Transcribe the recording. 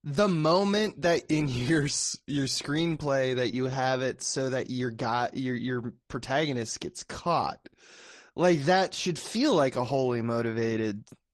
the moment that in your your screenplay that you have it so that your got your your protagonist gets caught like that should feel like a wholly motivated